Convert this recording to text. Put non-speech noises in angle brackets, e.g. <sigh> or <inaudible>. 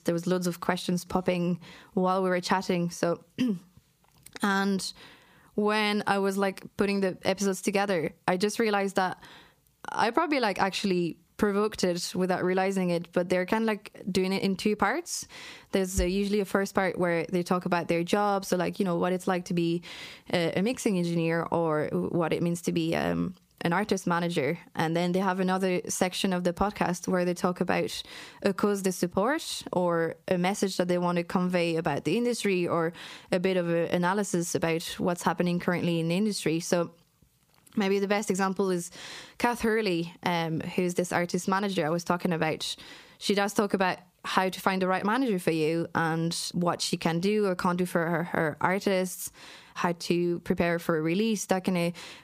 there was loads of questions popping while we were chatting so <clears throat> and when i was like putting the episodes together i just realized that i probably like actually provoked it without realizing it but they're kind of like doing it in two parts there's uh, usually a first part where they talk about their job so like you know what it's like to be uh, a mixing engineer or what it means to be a um, an artist manager. And then they have another section of the podcast where they talk about a cause they support or a message that they want to convey about the industry or a bit of a analysis about what's happening currently in the industry. So maybe the best example is Kath Hurley, um, who's this artist manager I was talking about. She does talk about how to find the right manager for you and what she can do or can't do for her, her artists, how to prepare for a release, that kind of